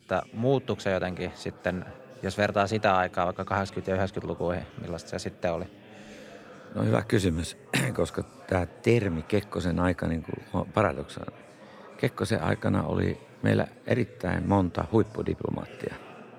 muuttuuko se jotenkin sitten, jos vertaa sitä aikaa vaikka 80- ja 90-lukuihin, millaista se sitten oli? No hyvä kysymys, koska tämä termi Kekkosen aika on niin paradoksaalinen. Kekkosen aikana oli meillä erittäin monta huippudiplomaattia.